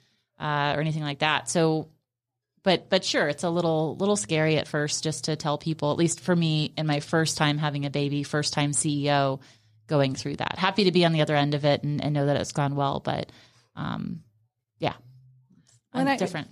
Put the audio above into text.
uh, or anything like that so but but sure, it's a little little scary at first just to tell people at least for me in my first time having a baby first time c e o going through that happy to be on the other end of it and, and know that it's gone well but um, yeah I'm different.